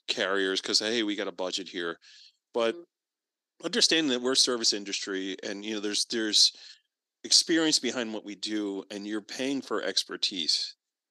carriers cuz hey we got a budget here but mm-hmm. understanding that we're a service industry and you know there's there's experience behind what we do and you're paying for expertise